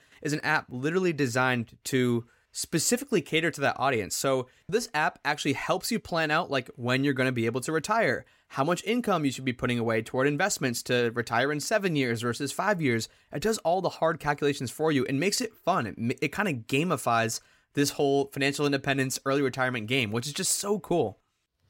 is an app literally designed to specifically cater to that audience. So, this app actually helps you plan out like when you're going to be able to retire, how much income you should be putting away toward investments to retire in seven years versus five years. It does all the hard calculations for you and makes it fun. It kind of gamifies this whole financial independence early retirement game, which is just so cool.